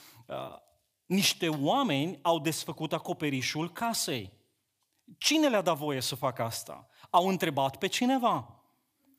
niște oameni au desfăcut acoperișul casei. Cine le-a dat voie să facă asta? Au întrebat pe cineva?